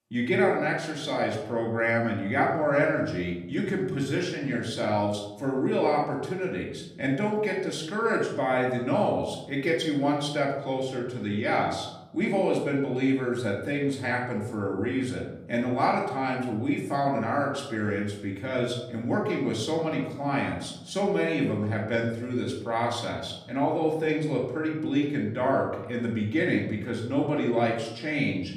you get on an exercise program, and you got more energy, you can position yourselves for real opportunities. And don't get discouraged by the no's. It gets you one step closer to the yes. We've always been believers that things happen for a reason. And a lot of times, what we found in our experience, because in working with so many clients, so many of them have been through this process. And although things look pretty bleak and dark in the beginning because nobody likes change,